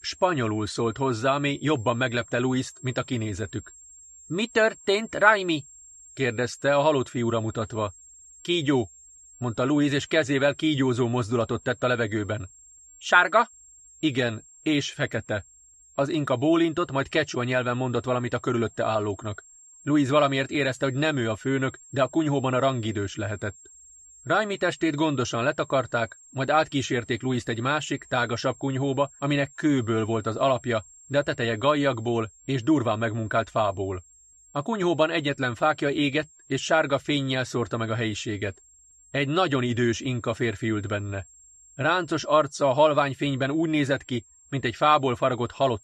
spanyolul szólt hozzá, ami jobban meglepte Louis-t, mint a kinézetük. Mi történt, Raimi? kérdezte a halott fiúra mutatva. Kígyó! mondta Louis, és kezével kígyózó mozdulatot tett a levegőben. Sárga? Igen, és fekete. Az inka bólintott, majd ketsua nyelven mondott valamit a körülötte állóknak. Louise valamiért érezte, hogy nem ő a főnök, de a kunyhóban a rangidős lehetett. Rájmi testét gondosan letakarták, majd átkísérték louise egy másik, tágasabb kunyhóba, aminek kőből volt az alapja, de a teteje gajjakból és durván megmunkált fából. A kunyhóban egyetlen fákja égett, és sárga fényjel szórta meg a helyiséget. Egy nagyon idős inka férfi ült benne. Ráncos arca a halvány fényben úgy nézett ki, mint egy fából faragott